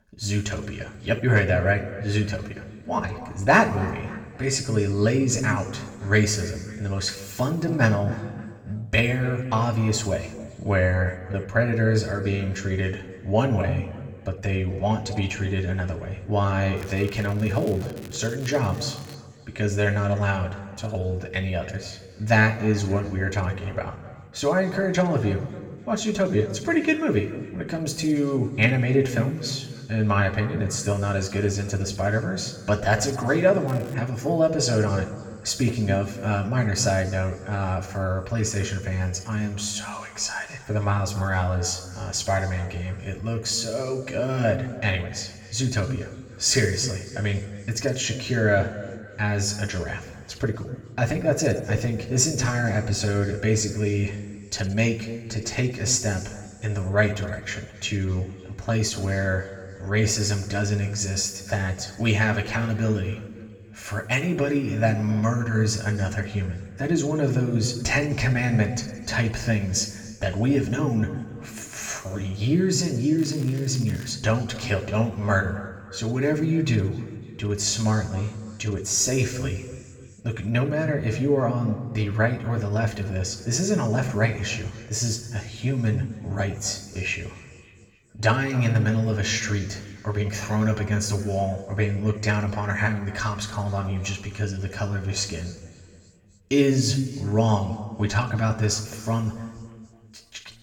Zootopia. Yep, you heard that right. Zootopia. Why? Because that movie basically lays out racism in the most fundamental, bare, obvious way, where the predators are being treated one way, but they want to be treated another way. Why they can only hold certain jobs because they're not allowed to hold any others. That is what we are talking about. So I encourage all of you, watch Zootopia. It's a pretty good movie when it comes to animated films. In my opinion, it's still not as good as Into the Spider Verse, but that's a great other one. Have a full episode on it. Speaking of, a uh, minor side note uh, for PlayStation fans, I am so excited for the Miles Morales uh, Spider Man game. It looks so good. Anyways, Zootopia. Seriously. I mean, it's got Shakira as a giraffe. It's pretty cool. I think that's it. I think this entire episode basically to make, to take a step in the right direction to a place where racism doesn't exist that we have accountability for anybody that murders another human that is one of those ten commandment type things that we have known for years and years and years and years don't kill don't murder so whatever you do do it smartly do it safely look no matter if you are on the right or the left of this this isn't a left-right issue this is a human rights issue dying in the middle of a street or being thrown up against a wall or being looked down upon or having the cops called on you just because of the color of your skin is wrong. We talk about this from